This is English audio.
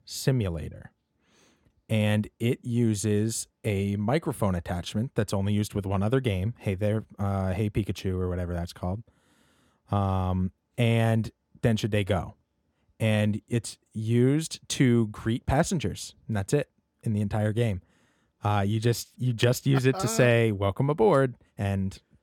simulator and it uses a microphone attachment that's only used with one other game hey there uh, hey Pikachu or whatever that's called um, and Densha de go and it's used to greet passengers and that's it in the entire game. Uh, you just you just use it to say, welcome aboard and